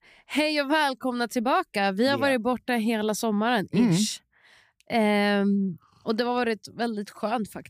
Hej och välkomna tillbaka. Vi yeah. har varit borta hela sommaren. Mm. Ehm, och Det har varit väldigt skönt